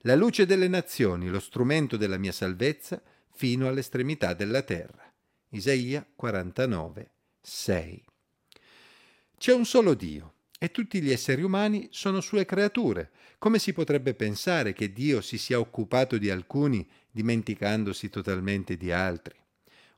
La luce delle nazioni, lo strumento della mia salvezza, fino all'estremità della terra. Isaia 49.6. C'è un solo Dio, e tutti gli esseri umani sono sue creature. Come si potrebbe pensare che Dio si sia occupato di alcuni, dimenticandosi totalmente di altri?